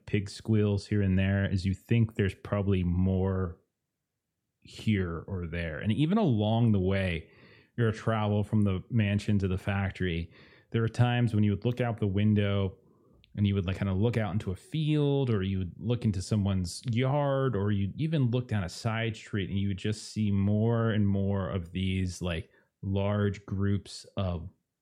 pig squeals here and there, as you think there's probably more here or there. And even along the way, your travel from the mansion to the factory, there are times when you would look out the window and you would like kind of look out into a field or you would look into someone's yard or you even look down a side street and you would just see more and more of these like large groups of.